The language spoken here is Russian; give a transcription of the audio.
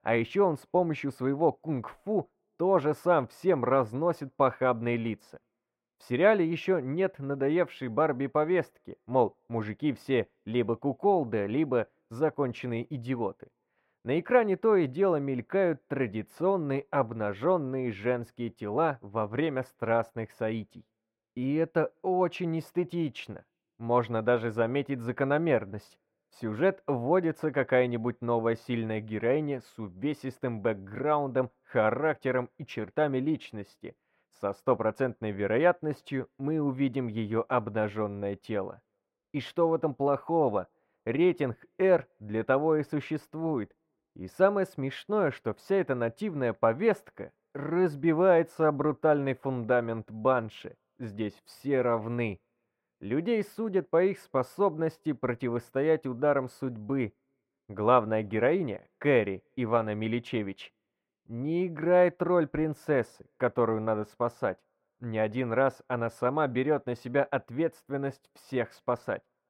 а еще он с помощью своего кунг-фу тоже сам всем разносит похабные лица. В сериале еще нет надоевшей Барби повестки, мол, мужики все либо куколды, либо законченные идиоты. На экране то и дело мелькают традиционные обнаженные женские тела во время страстных саитий. И это очень эстетично. Можно даже заметить закономерность. В сюжет вводится какая-нибудь новая сильная героиня с увесистым бэкграундом, характером и чертами личности. Со стопроцентной вероятностью мы увидим ее обнаженное тело. И что в этом плохого? Рейтинг R для того и существует. И самое смешное, что вся эта нативная повестка разбивается о брутальный фундамент Банши. Здесь все равны. Людей судят по их способности противостоять ударам судьбы. Главная героиня, Кэрри Ивана Миличевич, не играет роль принцессы, которую надо спасать. Не один раз она сама берет на себя ответственность всех спасать.